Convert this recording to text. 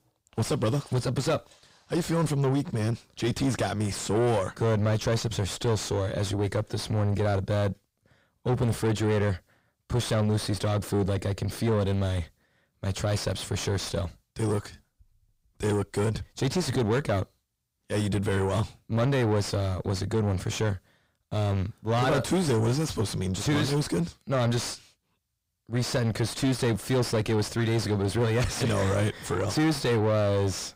what's up brother what's up what's up how you feeling from the week man jt's got me sore good my triceps are still sore as you wake up this morning get out of bed open the refrigerator push down Lucy's dog food like I can feel it in my my triceps for sure still. They look they look good. JT's a good workout. Yeah, you did very well. Monday was uh was a good one for sure. Um a lot what about of Tuesday, what is that supposed to mean? Just Tuesday, Monday was good? No, I'm just resetting cuz Tuesday feels like it was 3 days ago but it was really yesterday. I know, right? For real. Tuesday was